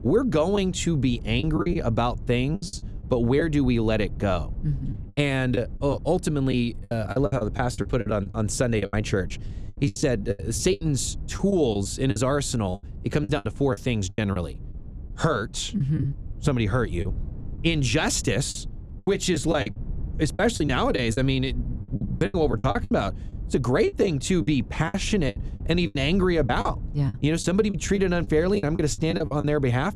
we're going to be angry about things, but where do we let it go? Mm-hmm. And ultimately, uh, I love how the pastor put it on, on Sunday at my church. He said, uh, Satan's tools in his arsenal, it comes down to four things generally hurt, mm-hmm. somebody hurt you, injustice, which is like, Especially nowadays, I mean, it, depending on what we're talking about, it's a great thing to be passionate and even angry about. Yeah, you know, somebody be treated unfairly, and I'm going to stand up on their behalf.